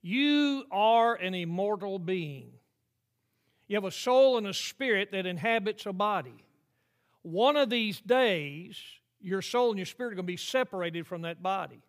You are an immortal being. You have a soul and a spirit that inhabits a body. One of these days, your soul and your spirit are going to be separated from that body.